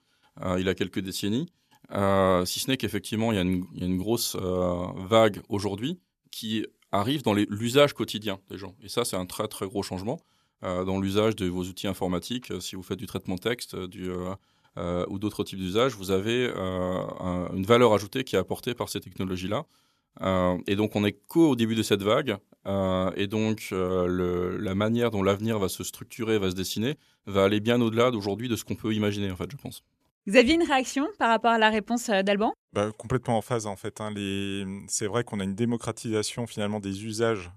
euh, il a quelques décennies, euh, si ce n'est qu'effectivement, il y a une, y a une grosse euh, vague aujourd'hui qui arrive dans les, l'usage quotidien des gens. Et ça, c'est un très, très gros changement. Dans l'usage de vos outils informatiques, si vous faites du traitement texte du, euh, euh, ou d'autres types d'usages, vous avez euh, un, une valeur ajoutée qui est apportée par ces technologies-là. Euh, et donc, on est qu'au co- début de cette vague. Euh, et donc, euh, le, la manière dont l'avenir va se structurer, va se dessiner, va aller bien au-delà d'aujourd'hui de ce qu'on peut imaginer, en fait, je pense aviez une réaction par rapport à la réponse d'Alban ben, Complètement en phase, en fait. Hein. Les... C'est vrai qu'on a une démocratisation finalement des usages,